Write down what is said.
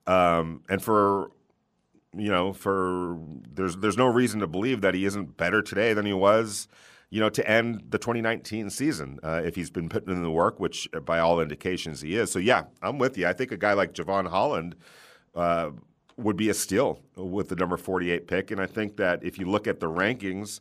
and for you know, for there's there's no reason to believe that he isn't better today than he was, you know, to end the 2019 season uh, if he's been putting in the work, which by all indications he is. So, yeah, I'm with you. I think a guy like Javon Holland uh would be a steal with the number 48 pick. And I think that if you look at the rankings,